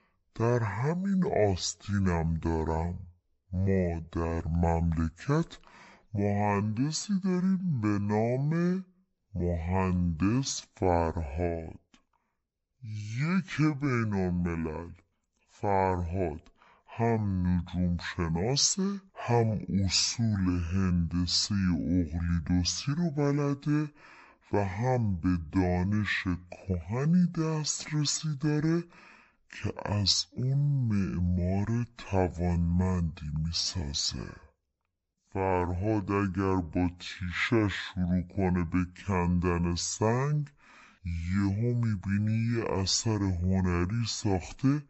در همین آستینم دارم ما در مملکت مهندسی داریم به نام مهندس فرهاد یک بین الملل فرهاد هم نجوم شناسه هم اصول هندسه اغلیدوسی رو بلده و هم به دانش کهنی دسترسی داره که از اون معمار توانمندی می سازه. فرهاد اگر با تیشه شروع کنه به کندن سنگ یه ها میبینی یه اثر هنری ساخته